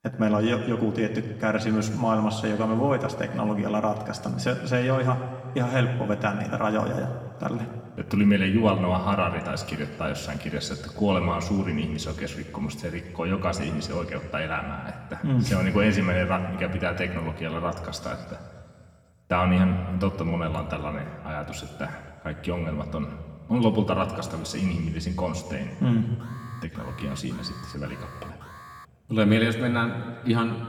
että meillä on jo, joku tietty kärsimys maailmassa, joka me voitaisiin teknologialla ratkaista, niin se, se ei ole ihan, ihan helppo vetää niitä rajoja ja tälle. Tuli meille Juval Harari taisi kirjoittaa jossain kirjassa, että kuolema on suurin ihmisoikeusrikkomus, se rikkoo jokaisen ihmisen oikeutta elämään. Mm. Se on niinku ensimmäinen, ra- mikä pitää teknologialla ratkaista. Tämä on ihan, ihan totta, monella on tällainen ajatus, että kaikki ongelmat on, on lopulta ratkaistavissa inhimillisin konstein, mm. teknologia on siinä sitten se välikappale. Tulee mieleen, jos mennään ihan